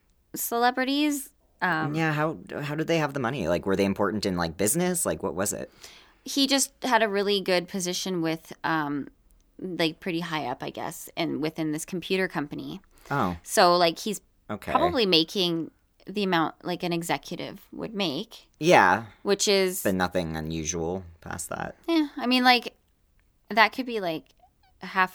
celebrities. Um, yeah how how did they have the money? Like, were they important in like business? Like, what was it? he just had a really good position with um like pretty high up i guess and within this computer company oh so like he's okay probably making the amount like an executive would make yeah which is been nothing unusual past that yeah i mean like that could be like half